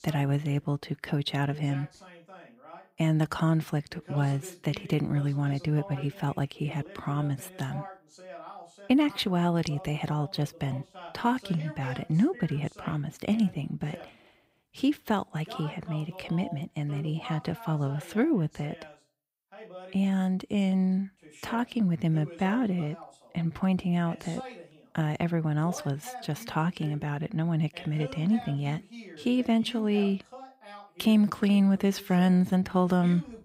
that I was able to coach out of him. And the conflict was that he didn't really want to do it, but he felt like he had promised them. In actuality, they had all just been talking about it. Nobody had promised anything, but he felt like he had made a commitment and that he had to follow through with it. And in talking with him about it and pointing out that. Uh, everyone else was just talking about it. No one had committed to anything yet. He eventually came clean with his friends and told them